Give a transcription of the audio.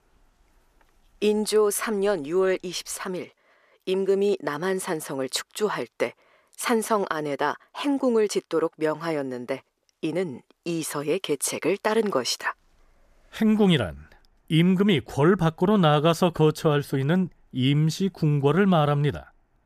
인조 3년 6월 23일 임금이 남한산성을 축조할 때 산성 안에다 행궁을 짓도록 명하였는데 이는 이서의 계책을 따른 것이다. 행궁이란. 임금이 궐 밖으로 나가서 거처할 수 있는 임시 궁궐을 말합니다.